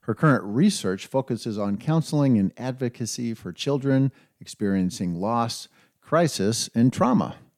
Her current research focuses on counseling and advocacy for children experiencing loss. Crisis and trauma.